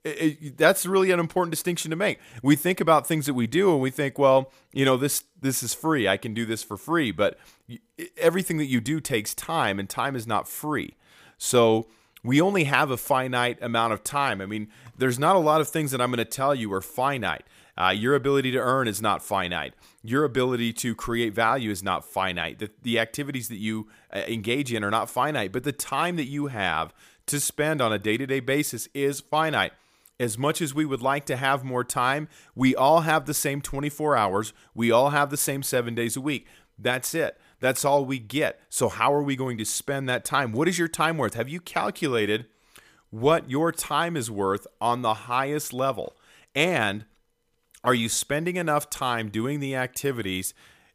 it, it, that's really an important distinction to make. We think about things that we do and we think, well, you know this this is free. I can do this for free. But everything that you do takes time, and time is not free. So. We only have a finite amount of time. I mean, there's not a lot of things that I'm going to tell you are finite. Uh, your ability to earn is not finite. Your ability to create value is not finite. The, the activities that you uh, engage in are not finite, but the time that you have to spend on a day to day basis is finite. As much as we would like to have more time, we all have the same 24 hours, we all have the same seven days a week. That's it. That's all we get. So how are we going to spend that time? What is your time worth? Have you calculated what your time is worth on the highest level? And are you spending enough time doing the activities